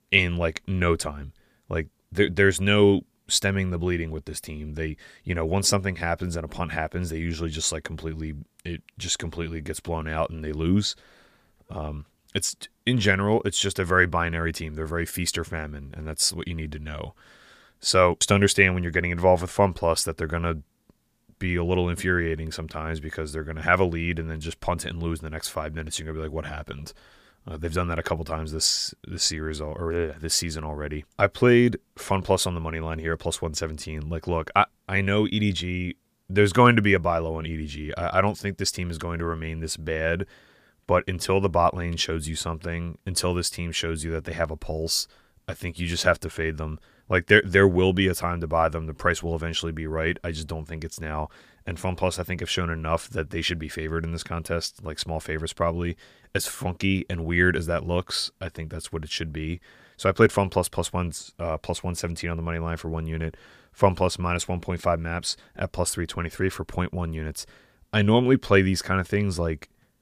in like no time like there, there's no stemming the bleeding with this team they you know once something happens and a punt happens they usually just like completely it just completely gets blown out and they lose um it's in general it's just a very binary team they're very feast or famine and that's what you need to know so just understand when you're getting involved with fun plus that they're gonna be a little infuriating sometimes because they're gonna have a lead and then just punt it and lose in the next five minutes you're gonna be like what happened uh, they've done that a couple times this this series or uh, this season already. I played fun plus on the money line here plus one seventeen. Like look, I, I know EDG, there's going to be a buy low on EDG. I, I don't think this team is going to remain this bad, but until the bot lane shows you something, until this team shows you that they have a pulse, I think you just have to fade them. Like there there will be a time to buy them. The price will eventually be right. I just don't think it's now and fun plus I think, have shown enough that they should be favored in this contest, like small favors probably. As funky and weird as that looks, I think that's what it should be. So I played fun plus plus one uh, plus one seventeen on the money line for one unit, fun plus minus one point five maps at plus three twenty-three for 0.1 units. I normally play these kind of things like